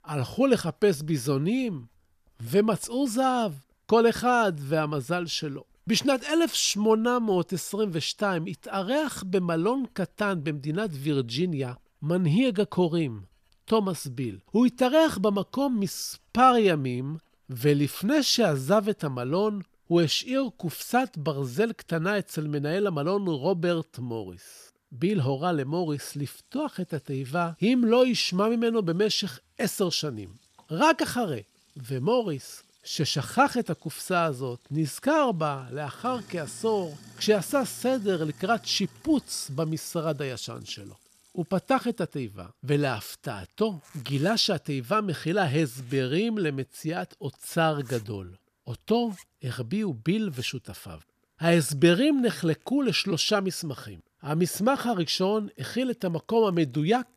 הלכו לחפש ביזונים ומצאו זהב, כל אחד והמזל שלו. בשנת 1822 התארח במלון קטן במדינת וירג'יניה, מנהיג הקוראים, תומאס ביל. הוא התארח במקום מספר ימים, ולפני שעזב את המלון, הוא השאיר קופסת ברזל קטנה אצל מנהל המלון רוברט מוריס. ביל הורה למוריס לפתוח את התיבה אם לא ישמע ממנו במשך עשר שנים, רק אחרי. ומוריס... ששכח את הקופסה הזאת, נזכר בה לאחר כעשור, כשעשה סדר לקראת שיפוץ במשרד הישן שלו. הוא פתח את התיבה, ולהפתעתו, גילה שהתיבה מכילה הסברים למציאת אוצר גדול. אותו, החביעו ביל ושותפיו. ההסברים נחלקו לשלושה מסמכים. המסמך הראשון הכיל את המקום המדויק